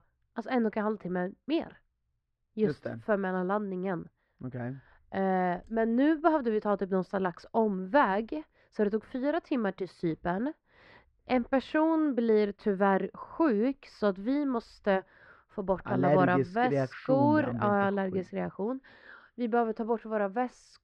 en och en halv timme mer. Just, just för mellanlandningen. Okay. Uh, men nu behövde vi ta typ någon slags omväg. Så det tog fyra timmar till sypen. En person blir tyvärr sjuk så att vi måste få bort alla, alla våra väskor. Reaktion, och allergisk sjuk. reaktion. Vi behöver ta bort våra